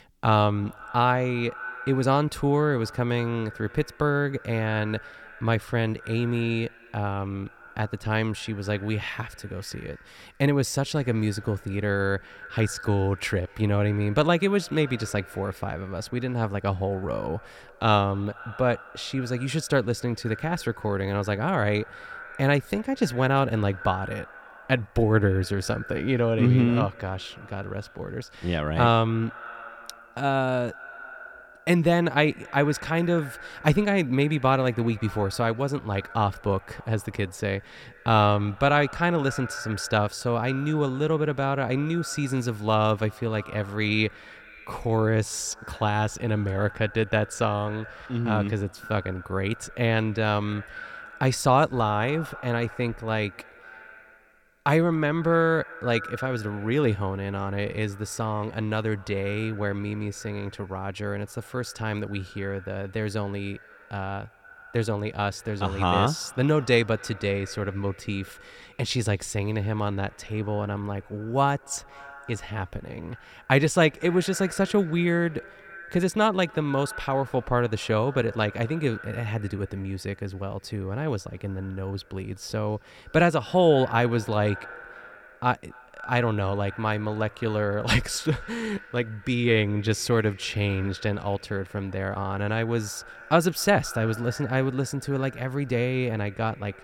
um I it was on tour, it was coming through Pittsburgh and my friend Amy um at the time she was like we have to go see it. And it was such like a musical theater high school trip, you know what I mean? But like it was maybe just like four or five of us. We didn't have like a whole row. Um but she was like you should start listening to the cast recording and I was like all right. And I think I just went out and like bought it at Borders or something. You know what I mm-hmm. mean? Oh gosh, God rest Borders. Yeah right. Um, uh, and then I I was kind of I think I maybe bought it like the week before, so I wasn't like off book as the kids say. Um, but I kind of listened to some stuff, so I knew a little bit about it. I knew "Seasons of Love." I feel like every chorus class in America did that song because mm-hmm. uh, it's fucking great. And um. I saw it live and I think like I remember like if I was to really hone in on it is the song Another Day where Mimi's singing to Roger and it's the first time that we hear the there's only uh there's only us, there's only uh-huh. this, the no day but today sort of motif. And she's like singing to him on that table and I'm like, What is happening? I just like it was just like such a weird because it's not like the most powerful part of the show, but it like I think it, it had to do with the music as well too. And I was like in the nosebleeds, so. But as a whole, I was like, I, I don't know, like my molecular like, st- like being just sort of changed and altered from there on. And I was, I was obsessed. I was listen. I would listen to it like every day. And I got like,